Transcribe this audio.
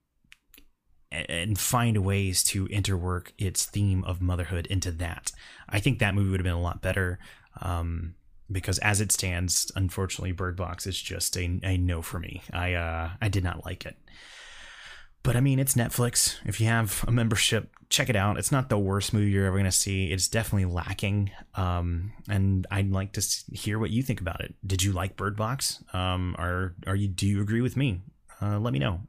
and find ways to interwork its theme of motherhood into that. I think that movie would have been a lot better, um because as it stands, unfortunately Bird Box is just a, a no for me. I uh I did not like it but i mean it's netflix if you have a membership check it out it's not the worst movie you're ever going to see it's definitely lacking um, and i'd like to hear what you think about it did you like bird box um, or, or you? do you agree with me uh, let me know